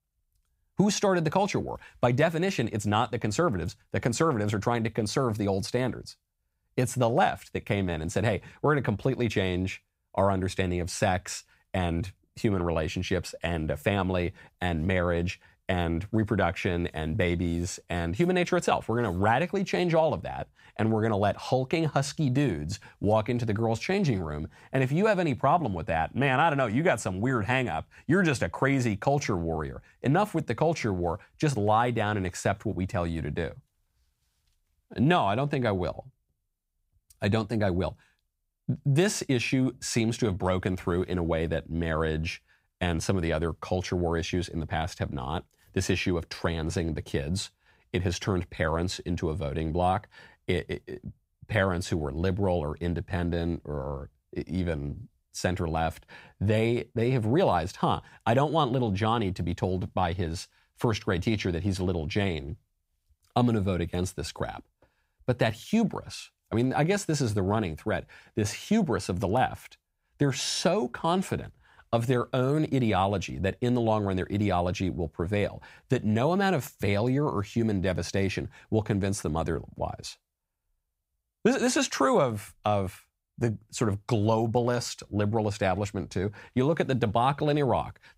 Who started the culture war? By definition, it's not the conservatives. The conservatives are trying to conserve the old standards. It's the left that came in and said, "Hey, we're going to completely change our understanding of sex." And human relationships and a family and marriage and reproduction and babies and human nature itself. We're gonna radically change all of that and we're gonna let hulking husky dudes walk into the girls' changing room. And if you have any problem with that, man, I don't know, you got some weird hangup. You're just a crazy culture warrior. Enough with the culture war. Just lie down and accept what we tell you to do. No, I don't think I will. I don't think I will. This issue seems to have broken through in a way that marriage and some of the other culture war issues in the past have not. This issue of transing the kids, it has turned parents into a voting block. It, it, it, parents who were liberal or independent or even center left, they, they have realized, huh, I don't want little Johnny to be told by his first grade teacher that he's a little Jane. I'm going to vote against this crap. But that hubris, I mean, I guess this is the running threat. This hubris of the left, they're so confident of their own ideology that in the long run their ideology will prevail, that no amount of failure or human devastation will convince them otherwise. This, this is true of, of, the sort of globalist liberal establishment, too. You look at the debacle in Iraq,